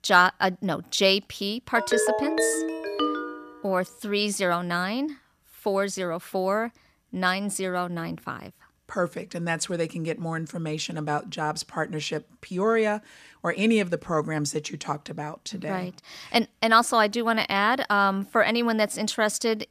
Jo- uh, no, JP participants. Or 309 404 9095. Perfect. And that's where they can get more information about Jobs Partnership Peoria or any of the programs that you talked about today. Right. And, and also, I do want to add um, for anyone that's interested